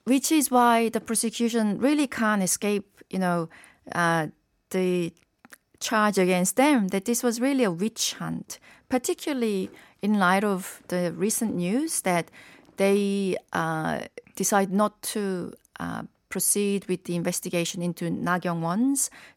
which is why the prosecution really can't escape, you know, uh, the Charge against them that this was really a witch hunt, particularly in light of the recent news that they uh, decide not to uh, proceed with the investigation into Na Kyung Won's